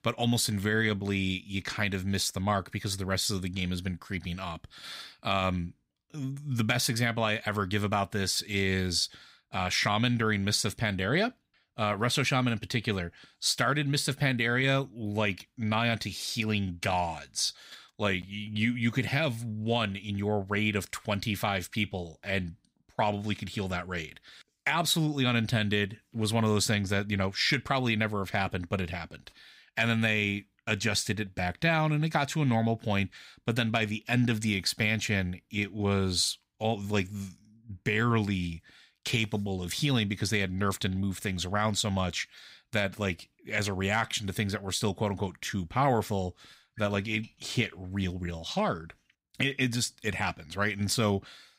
but almost invariably you kind of miss the mark because the rest of the game has been creeping up. Um, the best example I ever give about this is uh, shaman during Mists of Pandaria. Uh, Resto shaman in particular started Mists of Pandaria like nigh onto healing gods. Like you, you could have one in your raid of twenty five people and probably could heal that raid absolutely unintended was one of those things that you know should probably never have happened but it happened and then they adjusted it back down and it got to a normal point but then by the end of the expansion it was all like barely capable of healing because they had nerfed and moved things around so much that like as a reaction to things that were still quote-unquote too powerful that like it hit real real hard it, it just it happens right and so